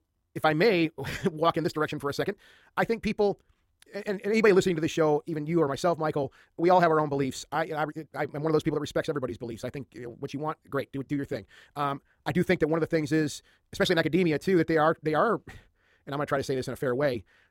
if I may walk in this direction for a second, I think people. And, and anybody listening to this show, even you or myself, Michael, we all have our own beliefs. I I, I I'm one of those people that respects everybody's beliefs. I think you know, what you want, great, do do your thing. Um, I do think that one of the things is, especially in academia too, that they are they are, and I'm going to try to say this in a fair way,